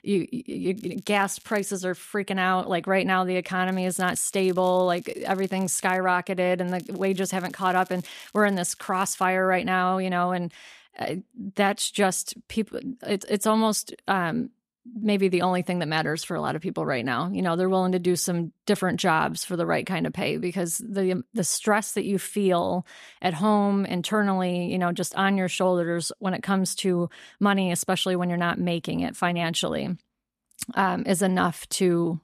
you you, you gas prices are freaking out like right now the economy is not stable, like everything's skyrocketed and the wages haven't caught up and we're in this crossfire right now, you know, and I, that's just people. It, it's almost um, maybe the only thing that matters for a lot of people right now. You know, they're willing to do some different jobs for the right kind of pay because the, the stress that you feel at home, internally, you know, just on your shoulders when it comes to money, especially when you're not making it financially, um, is enough to